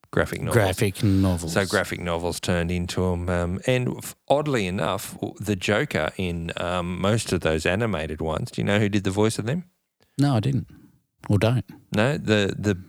Graphic novels. Graphic novels. So graphic novels turned into them. Um, and oddly enough, the Joker in um, most of those animated ones. Do you know who did the voice of them? No, I didn't or well, don't no the the